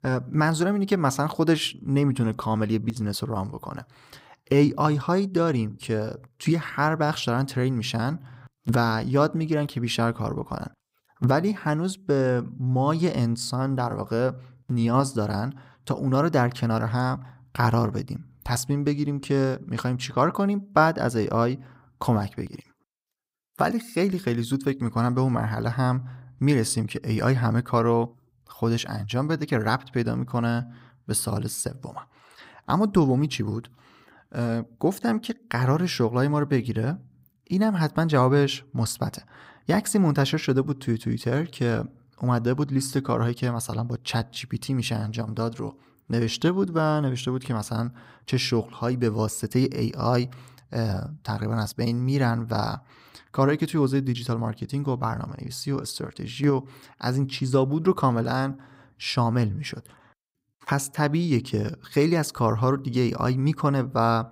منظورم اینه که مثلا خودش نمیتونه کاملی بیزنس رو رام بکنه ای آی هایی داریم که توی هر بخش دارن ترین میشن و یاد میگیرن که بیشتر کار بکنن ولی هنوز به مای انسان در واقع نیاز دارن تا اونا رو در کنار هم قرار بدیم تصمیم بگیریم که میخوایم چیکار کنیم بعد از ای آی کمک بگیریم ولی خیلی خیلی زود فکر میکنم به اون مرحله هم میرسیم که AI ای آی همه کار رو خودش انجام بده که ربط پیدا میکنه به سال سوم اما دومی چی بود؟ گفتم که قرار شغلای ما رو بگیره اینم حتما جوابش مثبته. یکسی منتشر شده بود توی توییتر که اومده بود لیست کارهایی که مثلا با چت جی میشه انجام داد رو نوشته بود و نوشته بود که مثلا چه شغلهایی به واسطه ای آی, آی تقریبا از بین میرن و کارهایی که توی حوزه دیجیتال مارکتینگ و برنامه نویسی و استراتژی و از این چیزا بود رو کاملا شامل میشد پس طبیعیه که خیلی از کارها رو دیگه ای آی میکنه و